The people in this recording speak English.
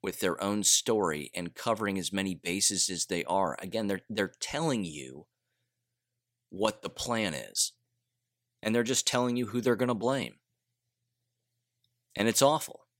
with their own story and covering as many bases as they are. Again, they're, they're telling you what the plan is, and they're just telling you who they're going to blame, and it's awful.